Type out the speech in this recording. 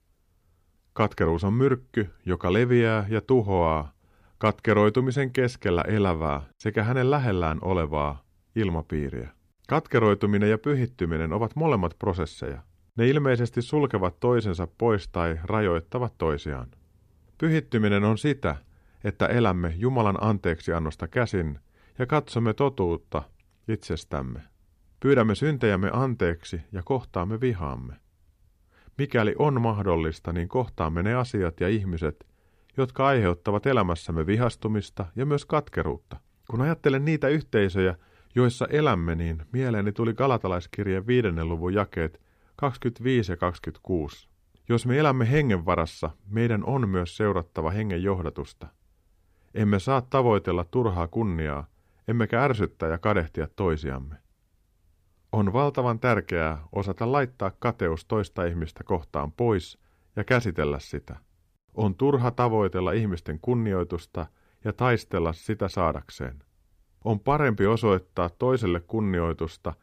Katkeruus on myrkky, joka leviää ja tuhoaa katkeroitumisen keskellä elävää sekä hänen lähellään olevaa ilmapiiriä. Katkeroituminen ja pyhittyminen ovat molemmat prosesseja. Ne ilmeisesti sulkevat toisensa pois tai rajoittavat toisiaan. Pyhittyminen on sitä, että elämme Jumalan anteeksi annosta käsin ja katsomme totuutta itsestämme. Pyydämme syntejämme anteeksi ja kohtaamme vihaamme. Mikäli on mahdollista, niin kohtaamme ne asiat ja ihmiset, jotka aiheuttavat elämässämme vihastumista ja myös katkeruutta. Kun ajattelen niitä yhteisöjä, joissa elämme, niin mieleeni tuli Galatalaiskirjeen viidennen luvun jakeet 25 ja 26. Jos me elämme hengen varassa, meidän on myös seurattava hengen johdatusta. Emme saa tavoitella turhaa kunniaa, emmekä ärsyttää ja kadehtia toisiamme. On valtavan tärkeää osata laittaa kateus toista ihmistä kohtaan pois ja käsitellä sitä. On turha tavoitella ihmisten kunnioitusta ja taistella sitä saadakseen. On parempi osoittaa toiselle kunnioitusta,